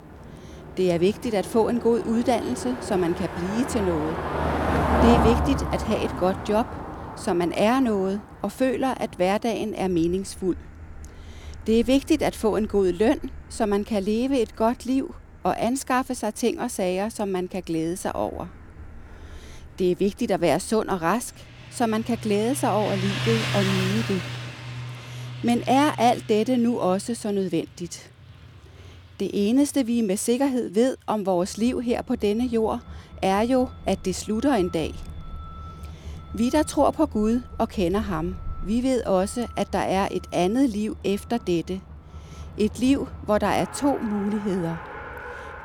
Det er vigtigt at få en god uddannelse, så man kan blive til noget. Det er vigtigt at have et godt job, så man er noget og føler, at hverdagen er meningsfuld. Det er vigtigt at få en god løn, så man kan leve et godt liv og anskaffe sig ting og sager, som man kan glæde sig over. Det er vigtigt at være sund og rask, så man kan glæde sig over livet og nyde det. Men er alt dette nu også så nødvendigt? Det eneste, vi med sikkerhed ved om vores liv her på denne jord, er jo, at det slutter en dag. Vi, der tror på Gud og kender ham, vi ved også, at der er et andet liv efter dette. Et liv, hvor der er to muligheder.